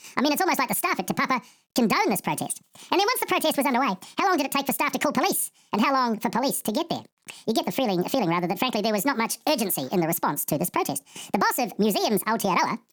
I mean it's almost like the staff at Te Papa condone this protest. And then once the protest was underway, how long did it take for staff to call police and how long for police to get there? You get the feeling feeling rather that frankly there was not much urgency in the response to this protest. The boss of Museums Aotearoa